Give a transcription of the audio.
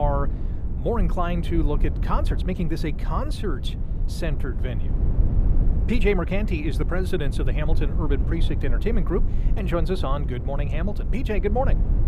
are more inclined to look at concerts, making this a concert centered venue. PJ Mercanti is the president of the Hamilton Urban Precinct Entertainment Group and joins us on Good Morning, Hamilton. PJ, good morning.